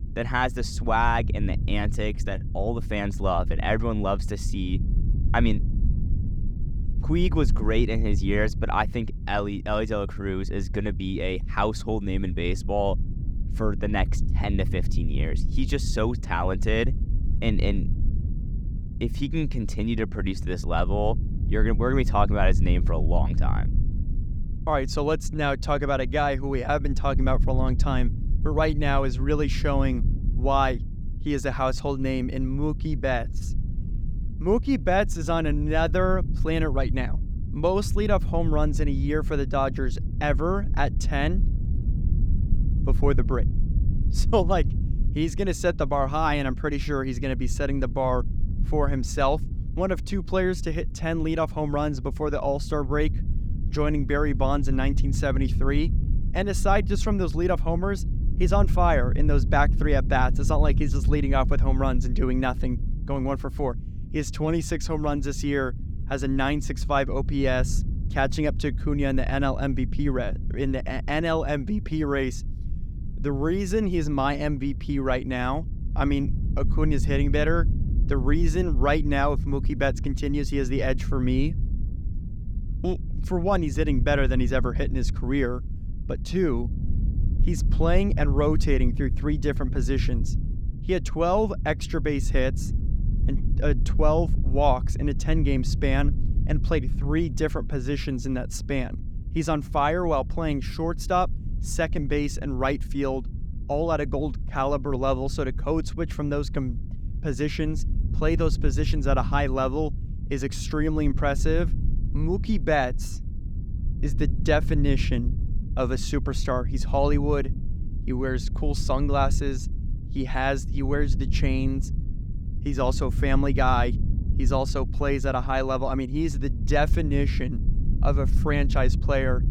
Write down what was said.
That has the swag and the antics that all the fans love, and everyone loves to see. I mean, queeg was great in his years, but I think Ellie Ellie Dela Cruz is going to be a household name in baseball for the next ten to fifteen years. He's just so talented, and and. If he can continue to produce to this level, you're going we're gonna be talking about his name for a long time. All right, so let's now talk about a guy who we have been talking about for a long time, but right now is really showing why he is a household name in Mookie Betts. Mookie Betts is on another planet right now. Most leadoff home runs in a year for the Dodgers ever at 10 before the break. So like he's gonna set the bar high, and I'm pretty sure he's gonna be setting the bar. For himself, one of two players to hit 10 leadoff home runs before the All Star break, joining Barry Bonds in 1973. And aside just from those leadoff homers, he's on fire in those back three at bats. It's not like he's just leading off with home runs and doing nothing, going one for four. He has 26 home runs this year, has a 9.65 OPS, catching up to Acuna in the NL MVP, re- in the NL MVP race. The reason he's my MVP right now, I mean, Acuna's hitting better. The reason right now, if Mookie Betts continues, he has the edge for me. Well, for one, he's hitting better than he's ever hit in his career. But two, he's playing and rotating through three different positions. He had 12 extra base hits and uh, 12 walks in a 10 game span and played three different positions in that span. He's on fire while playing shortstop, second base, and right field, all at a gold caliber level. So to code switch from those combinations, Positions play those positions at a high level is extremely impressive. Mookie Betts is the definition of a superstar. He's Hollywood. He wears cool sunglasses. He has he wears the chains. He's also Family Guy. He's also plays at a high level. I mean, he's the definition of a franchise player.